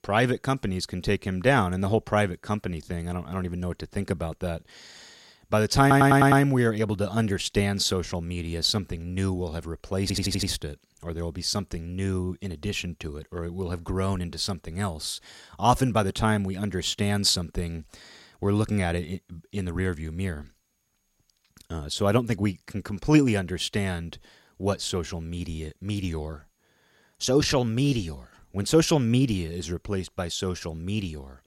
private companies can take him down? And the whole private company thing, I don't, I don't even know what to think about that by the time we are able to understand social media something new will have replaced it or there will be something new in addition to it or it will have grown into something else often by the time we understand something we're looking at it in the rear view mirror uh, so i don't think we can completely understand what social media meteor social meteor when social media is replaced by social meteor